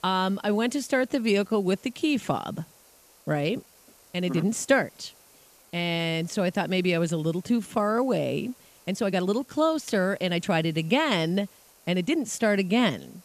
Um, I went to start the vehicle with the key fob, right? And it uh-huh. didn't start. And so I thought maybe I was a little too far away. And so I got a little closer, and I tried it again, and it didn't start again.